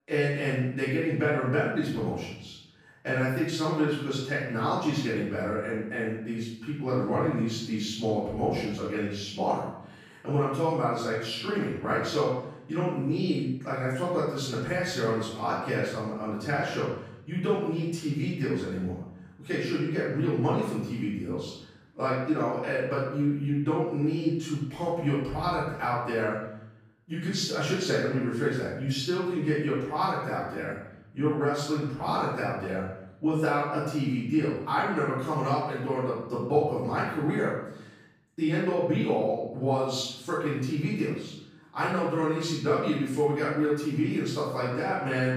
and and they're getting better and better. These promotions, and I think some of it is because technology is getting better, and, and these people that are running these these smaller promotions are getting smarter. And what I'm talking about is like streaming, right? So you don't need like I've talked about this in the past here on this podcast on, on the Taz Show. You don't need TV deals anymore. Okay, sure, you get real money from TV deals like you know but you you don't need to pump your product out there you could st- i should say let me rephrase that you still can get your product out there your wrestling product out there without a tv deal i remember coming up and during the, the bulk of my career the end all be all was freaking tv deals i know during ecw before we got real tv and stuff like that man